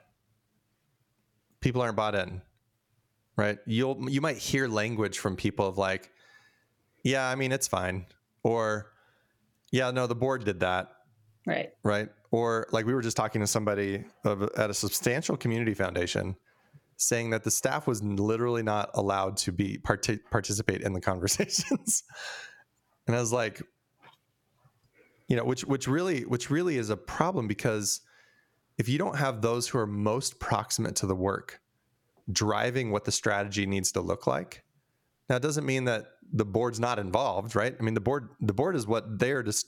People aren't bought in, right? You'll you might hear language from people of like, "Yeah, I mean, it's fine," or "Yeah, no, the board did that." Right. right or like we were just talking to somebody of, at a substantial community foundation saying that the staff was literally not allowed to be part- participate in the conversations and i was like you know which which really which really is a problem because if you don't have those who are most proximate to the work driving what the strategy needs to look like now it doesn't mean that the Board's not involved, right? I mean, the board the board is what they're